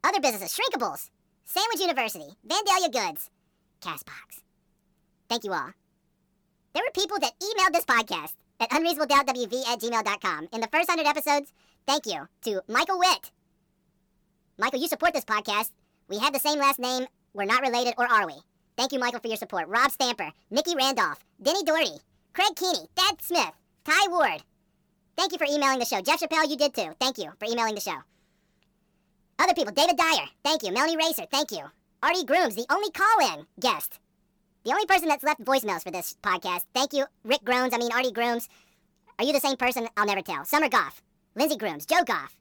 Other businesses, Shrinkables, Sandwich University, Vandalia Goods, Castbox. Thank you all. There were people that emailed this podcast at unreasonabledoubtwv at gmail.com in the first hundred episodes. Thank you to Michael Witt. Michael, you support this podcast. We have the same last name. We're not related, or are we? Thank you, Michael, for your support. Rob Stamper, Nikki Randolph, Denny Doherty, Craig Keeney, Thad Smith, Ty Ward. Thank you for emailing the show. Jeff Chappelle, you did too. Thank you for emailing the show. Other people David Dyer, thank you. Melanie Racer, thank you. Artie Grooms, the only call in guest. The only person that's left voicemails for this podcast, thank you, Rick Groans, I mean, Artie Grooms. Are you the same person? I'll never tell. Summer Goff, Lindsey Grooms, Joe Goff,